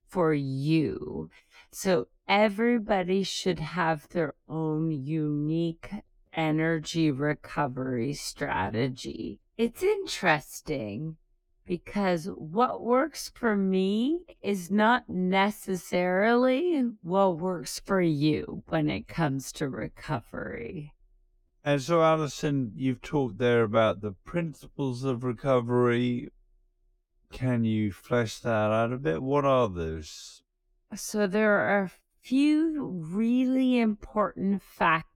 For you. So, everybody should have their own unique energy recovery strategy. It's interesting because what works for me is not necessarily what works for you when it comes to recovery. And so, Alison, you've talked there about the principles of recovery. Can you flesh that out a bit? What are those? So, there are a few really important